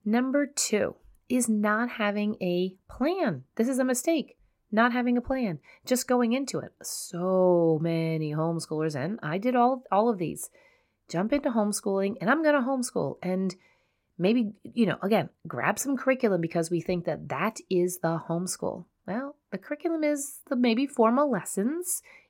Number two is not having a plan. This is a mistake, not having a plan. Just going into it. So many homeschoolers, and I did all, all of these, jump into homeschooling and I'm going to homeschool and maybe, you know, again, grab some curriculum because we think that that is the homeschool. Well, the curriculum is the maybe formal lessons.